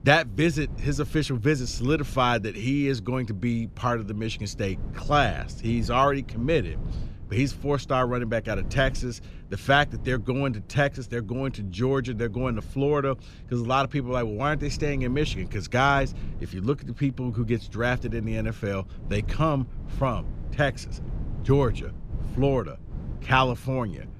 that visit, his official visit, solidified that he is going to be part of the Michigan State class. He's already committed. But he's a four star running back out of Texas. The fact that they're going to Texas, they're going to Georgia, they're going to Florida, because a lot of people are like, well, why aren't they staying in Michigan? Because guys, if you look at the people who gets drafted in the NFL, they come from Texas, Georgia, Florida, California.